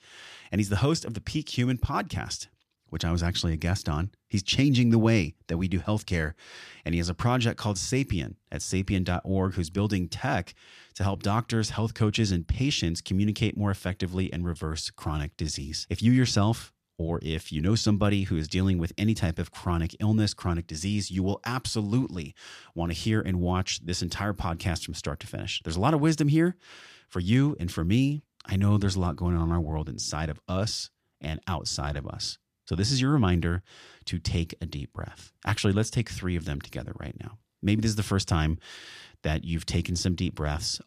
and he's the host of the Peak Human podcast. Which I was actually a guest on. He's changing the way that we do healthcare. And he has a project called Sapien at sapien.org, who's building tech to help doctors, health coaches, and patients communicate more effectively and reverse chronic disease. If you yourself, or if you know somebody who is dealing with any type of chronic illness, chronic disease, you will absolutely want to hear and watch this entire podcast from start to finish. There's a lot of wisdom here for you and for me. I know there's a lot going on in our world inside of us and outside of us. So, this is your reminder to take a deep breath. Actually, let's take three of them together right now. Maybe this is the first time that you've taken some deep breaths